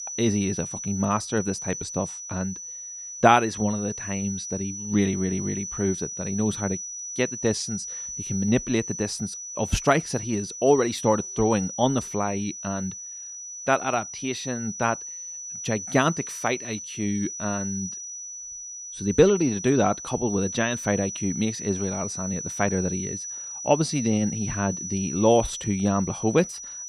is is a fucking master of this type of stuff and that is one of the times that he really really really proves it that he knows how to get the distance he can manipulate the distance of strikes that he has already started throwing on the fly and that adaptation that gigantic fight iq and so, the ability to do that, coupled with a giant fight IQ, makes Israel Adesanya the fighter that he is. Obviously, then he had the loss to Jan Blahovitz,